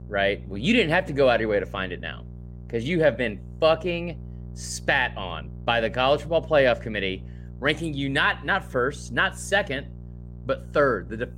right well you didn't have to go out of your way to find it now because you have been fucking Spat on by the college football playoff committee, ranking you not not first, not second, but third. The